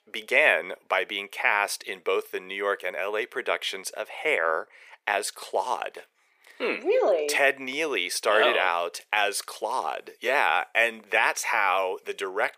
began by being cast in both the New York and L.A. productions of Hair as Claude. Hmm. Really? Ted Neely started oh. out as Claude. Yeah. And that's how the